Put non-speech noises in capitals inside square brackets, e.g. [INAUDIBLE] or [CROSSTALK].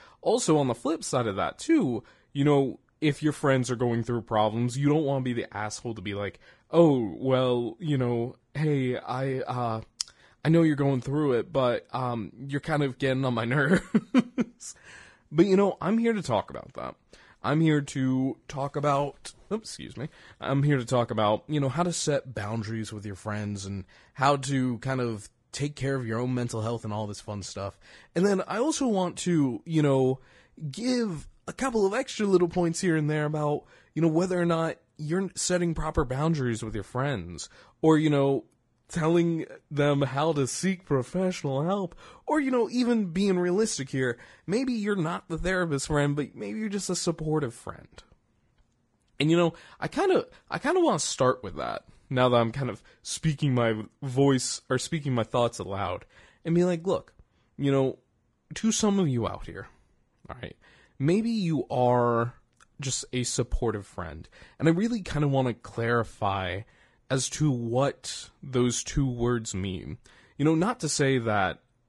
Also, on the flip side of that, too, you know, if your friends are going through problems, you don't want to be the asshole to be like oh well you know hey i uh i know you're going through it but um you're kind of getting on my nerves [LAUGHS] but you know i'm here to talk about that i'm here to talk about oops, excuse me i'm here to talk about you know how to set boundaries with your friends and how to kind of take care of your own mental health and all this fun stuff and then i also want to you know give a couple of extra little points here and there about you know whether or not you're setting proper boundaries with your friends or you know telling them how to seek professional help or you know even being realistic here maybe you're not the therapist friend but maybe you're just a supportive friend and you know i kind of i kind of want to start with that now that i'm kind of speaking my voice or speaking my thoughts aloud and be like look you know to some of you out here all right maybe you are just a supportive friend. And I really kind of want to clarify as to what those two words mean. You know, not to say that